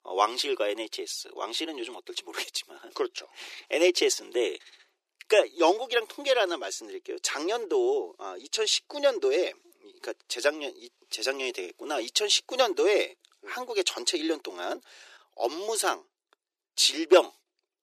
왕실과 NHS. 왕실은 요즘 어떨지 모르겠지만. 그렇죠. NHS인데, 그니까, 러 영국이랑 통계를 하나 말씀드릴게요. 작년도, 아, 2019년도에, 그니까, 러 재작년, 재작년이 되겠구나. 2019년도에, 음. 한국의 전체 1년 동안, 업무상, 질병,